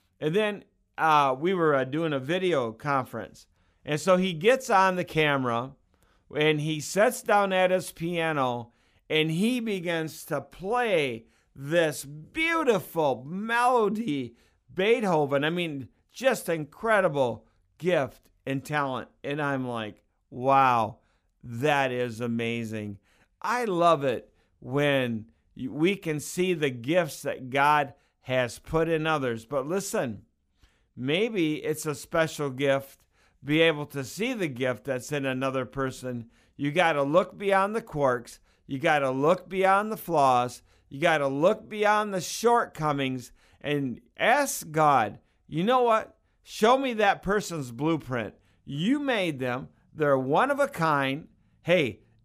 and then uh, we were uh, doing a video conference and so he gets on the camera and he sits down at his piano and he begins to play this beautiful melody beethoven i mean just incredible gift and talent and i'm like wow that is amazing i love it when we can see the gifts that god Has put in others. But listen, maybe it's a special gift. Be able to see the gift that's in another person. You got to look beyond the quirks. You got to look beyond the flaws. You got to look beyond the shortcomings and ask God, you know what? Show me that person's blueprint. You made them. They're one of a kind. Hey,